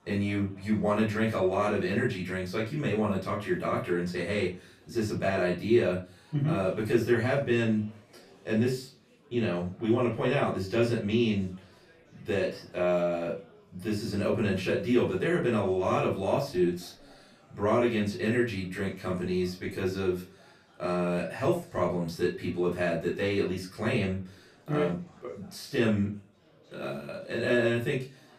and you you want to drink a lot of energy drinks like you may want to talk to your doctor and say hey is this a bad idea mm-hmm. uh because there have been and this you know we want to point out this doesn't mean that uh this is an open and shut deal, but there have been a lot of lawsuits brought against energy drink companies because of uh, health problems that people have had that they at least claim right. uh, stem. Uh, and, and I think